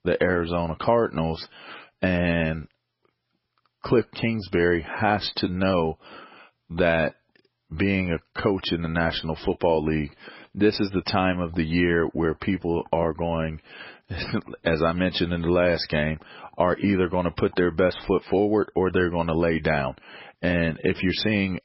the arizona cardinals and Cliff kingsbury has to know that being a coach in the National Football League, this is the time of the year where people are going, as I mentioned in the last game, are either going to put their best foot forward or they're going to lay down. And if you're seeing